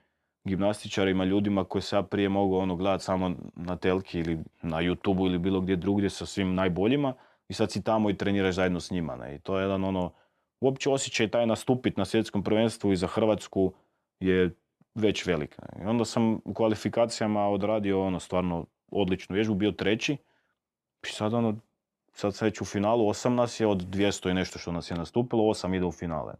gimnastičarima, ljudima koji se ja prije mogu ono gledat samo na telki ili na youtube ili bilo gdje drugdje sa svim najboljima i sad si tamo i treniraš zajedno s njima. Ne? I to je jedan ono, uopće osjećaj taj nastupit na svjetskom prvenstvu i za Hrvatsku je već velik. Ne? I onda sam u kvalifikacijama odradio ono stvarno odličnu vježbu, bio treći. I sad ono, sad, sad u finalu, osam nas je od 200 i nešto što nas je nastupilo, osam ide u finale